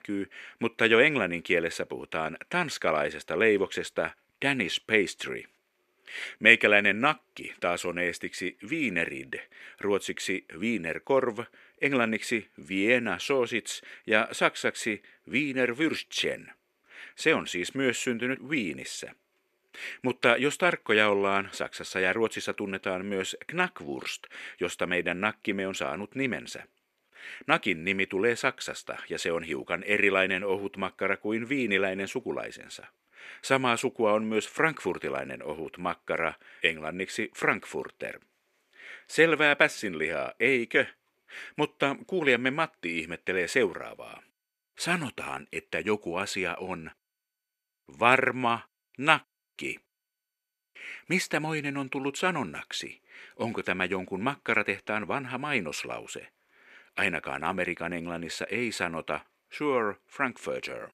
mutta jo englannin kielessä puhutaan tanskalaisesta leivoksesta Danish Pastry. Meikäläinen nakki taas on eestiksi Wienerid, ruotsiksi Wienerkorv, englanniksi Vienna Sausage ja saksaksi Wienerwürstchen. Se on siis myös syntynyt Viinissä. Mutta jos tarkkoja ollaan, Saksassa ja Ruotsissa tunnetaan myös Knackwurst, josta meidän nakkimme on saanut nimensä. Nakin nimi tulee Saksasta ja se on hiukan erilainen ohutmakkara kuin viiniläinen sukulaisensa. Samaa sukua on myös frankfurtilainen ohut makkara, englanniksi frankfurter. Selvää pässinlihaa, eikö? Mutta kuulijamme Matti ihmettelee seuraavaa. Sanotaan, että joku asia on varma nakki. Mistä moinen on tullut sanonnaksi? Onko tämä jonkun makkaratehtaan vanha mainoslause? Ainakaan Amerikan Englannissa ei sanota sure frankfurter.